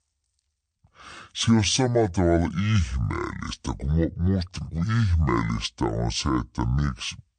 Se on samalla tavalla ihmeellistä, kun musta kun ihmeellistä on se, että miksi,